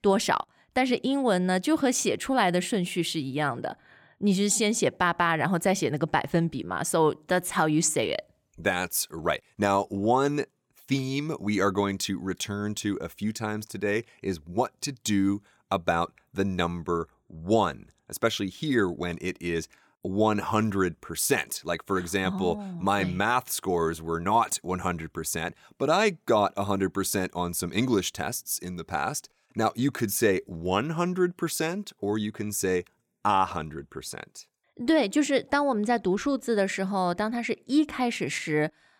但是英文呢,你就先写 88, so that's how you say it. That's right. Now, one theme we are going to return to a few times today is what to do about the number one, especially here when it is. 100%. Like, for example, oh, my right. math scores were not 100%, but I got 100% on some English tests in the past. Now, you could say 100% or you can